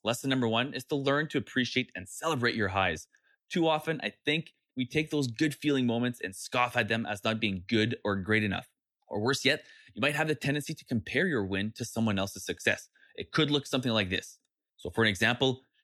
Lesson number one is to learn to appreciate and celebrate your highs. Too often, I think we take those good feeling moments and scoff at them as not being good or great enough. Or worse yet, you might have the tendency to compare your win to someone else's success. It could look something like this. So for an example,